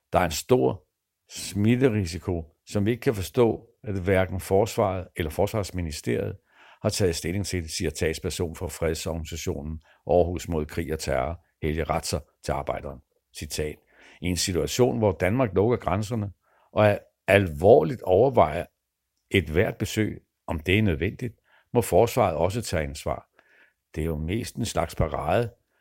Der er en stor smitterisiko, som vi ikke kan forstå, at hverken Forsvaret eller Forsvarsministeriet har taget stilling til, siger talsperson for fredsorganisationen Aarhus mod krig og terror, Helge retser til arbejderen. Citat i en situation, hvor Danmark lukker grænserne og er alvorligt overvejer et hvert besøg, om det er nødvendigt, må forsvaret også tage ansvar. Det er jo mest en slags parade,